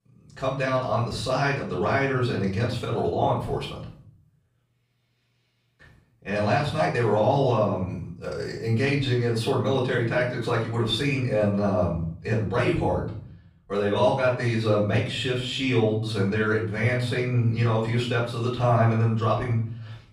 come down on the side of the rioters and against federal law enforcement. And last night they were all um, uh, engaging in sort of military tactics, like you would have seen in um, in Braveheart, where they've all got these uh, makeshift shields and they're advancing, you know, a few steps at a time, and then dropping